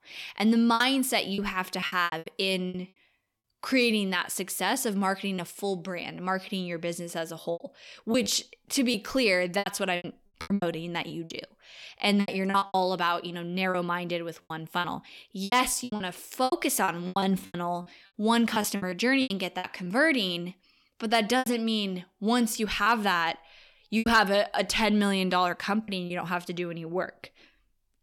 And the mindset you have to have in creating that success of marketing a full brand, marketing your business as a whole, which to be clear, that's what I'm promoting that you do. And that you're not all about, you know, narrow-minded with one funnel. Yes, you want to focus on one funnel, one customer journey and get that converting. But that doesn't mean once you have that, you have a a $10 million company and you don't have to do any work.